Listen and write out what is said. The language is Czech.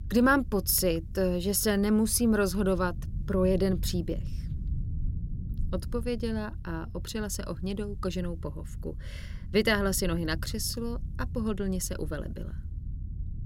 kdy mám pocit, že se nemusím rozhodovat pro jeden příběh. Odpověděla a opřela se o hnědou koženou pohovku. Vytáhla si nohy na křeslo a pohodlně se uvelebila.